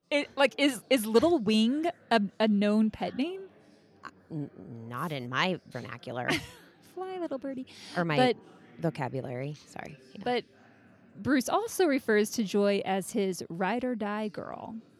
It, like, is, is little wing a, a known pet name? N- not in my vernacular. Fly little birdie. Or my but, vocabulary. Sorry. Yeah. But Bruce also refers to Joy as his ride or die girl.